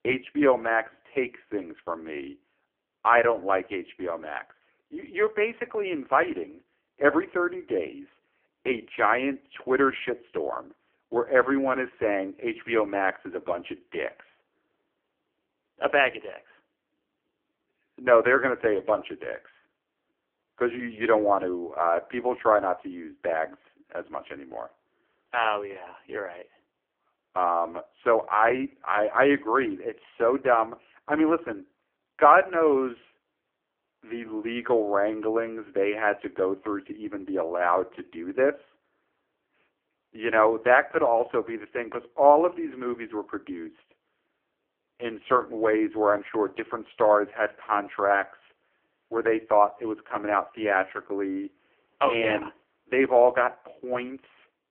HBO Max takes things from me. I don't like HBO Max. You, you're basically inviting every 30 days a giant Twitter shitstorm where everyone is saying HBO Max is a bunch of dicks. A bag of dicks. No, they're going to say a bunch of dicks. Because you, you don't want to. Uh, people try not to use bags as much anymore. Oh, yeah. You're right. Um, so I, I I agree. It's so dumb. I mean, listen, God knows the legal wranglings they had to go through to even be allowed to do this. You know, that could also be the thing because all of these movies were produced in certain ways where I'm sure different stars had contracts where they thought it was coming out theatrically. Oh, and yeah. they've all got points,